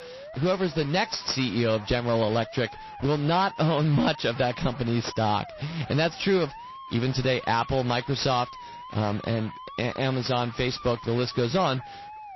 whoever's the next CEO of General Electric will not own much of that company's stock. And that's true of even today, Apple, Microsoft, um, and Amazon, Facebook, the list goes on.